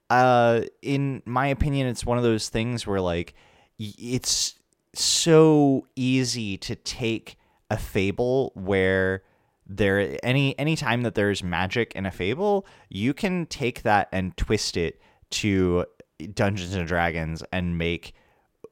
in my opinion it's one of those things where like it's so easy to take a fable where there any any time that there's magic in a fable, you can take that and twist it to Dungeons and Dragons and make